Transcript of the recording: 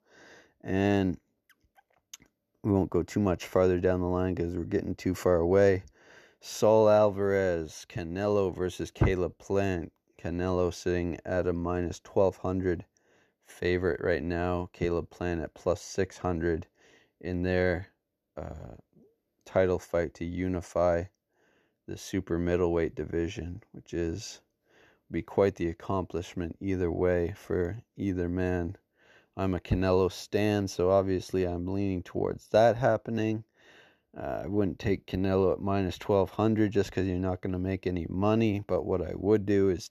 and we won't go too much farther down the line because we're getting too far away. Saul Alvarez Canelo versus Caleb Plant. Canelo sitting at a minus twelve hundred favorite right now. Caleb Plant at plus six hundred in their uh, title fight to unify the super middleweight division, which is be quite the accomplishment either way for either man. I'm a Canelo stan, so obviously I'm leaning towards that happening. Uh, I wouldn't take Canelo at minus 1200 just because you're not going to make any money. But what I would do is